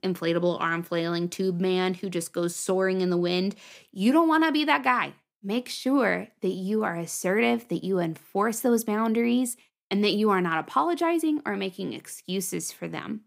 inflatable, arm flailing tube man who just goes soaring in the wind? You don't wanna be that guy. Make sure that you are assertive, that you enforce those boundaries. And that you are not apologizing or making excuses for them.